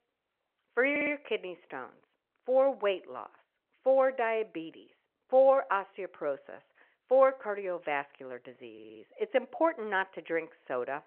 for your kidney stones. For weight loss, for diabetes, for osteoporosis, for cardiovascular disease. It's important not to drink soda